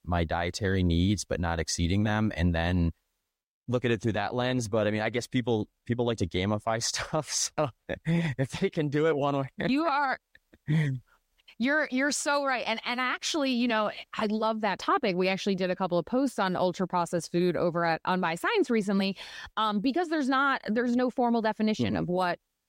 my dietary needs but not exceeding them, and then look at it through that lens, but I mean I guess people people like to gamify stuff so if they can do it one way you are you're you're so right and and actually you know i love that topic we actually did a couple of posts on ultra processed food over at on my science recently um because there's not there's no formal definition mm-hmm. of what